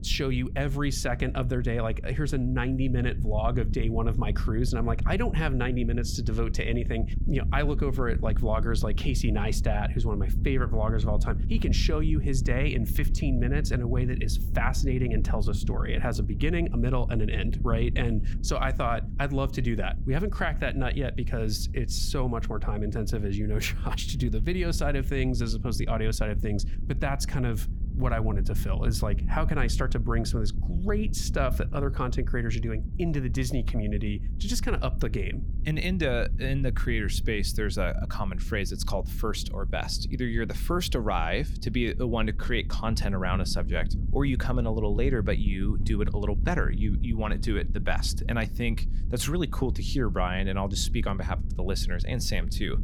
show you every second of their day. Like, here's a 90 minute vlog of day one of my cruise. And I'm like, I don't have 90 minutes to devote to anything. You know, I look over at like vloggers like Casey Neistat, who's one of my favorite vloggers of all time. He can show you his day in 15 minutes in a way that is fascinating and tells a story. It has a beginning, a middle, and an end. Right. And so I thought I'd love to do that. We haven't cracked that nut yet because it's so much more time intensive, as you know, Josh, to do the video side of things as opposed to the audio side of things. But that's kind of what I wanted to fill is like, how can I start to bring some of this great stuff that other content creators are doing into the Disney community to just kind of up the game? And in the, in the creator space, there's a, a common phrase, it's called first or best. Either you're the first arrive to be the one to create content around a subject, or you come in a little later, but you do it a little better. You you want to do it the best. And I think that's really cool to hear, Brian, and I'll just speak on behalf of the listeners and Sam too,